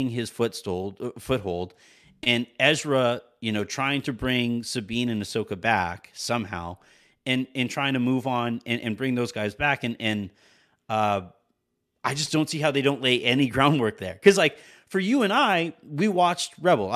his footstool uh, foothold, and Ezra, you know, trying to bring Sabine and Ahsoka back somehow, and, and trying to move on and, and bring those guys back, and and uh, I just don't see how they don't lay any groundwork there. Because like for you and I, we watched Rebel. I